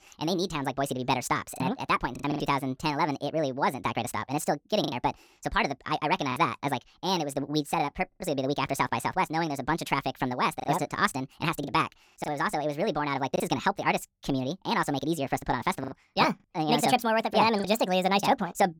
and they need towns like boise to be better stops and mm-hmm. at, at that point in time in 2010-11 it really wasn't that great a stop and it's still getting there but so part of the i i recognize that as like and it was the we set it up pur- purposely to be the week after south by southwest knowing there's a bunch of traffic from the west that goes yep. to, to austin and has to get back so it was also it was really born out of like this is going to help the artists community and also make it easier for us to put on a festival. Yeah. But, uh, Makes know, the so, trips more worth it for yeah. them and logistically is a nice yeah. choke point. So